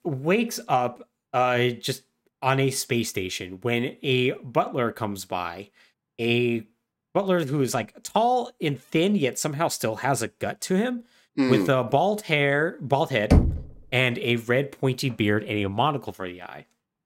wakes up uh, just on a space station when a butler comes by a Butler who is like tall and thin yet somehow still has a gut to him with mm. a bald hair bald head and a red pointy beard and a monocle for the eye